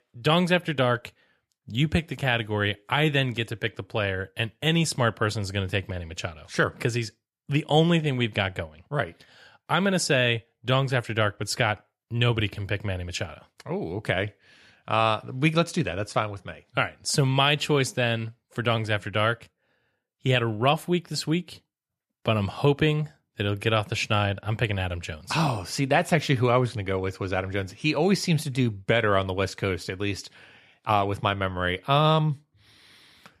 dongs after dark you pick the category i then get to pick the player and any smart person is going to take manny machado sure because he's the only thing we've got going right I'm going to say Dongs After Dark, but Scott, nobody can pick Manny Machado. Oh, okay. Uh, we let's do that. That's fine with me. All right. So my choice then for Dongs After Dark, he had a rough week this week, but I'm hoping that he'll get off the Schneid. I'm picking Adam Jones. Oh, see, that's actually who I was going to go with was Adam Jones. He always seems to do better on the West Coast, at least uh, with my memory. Um,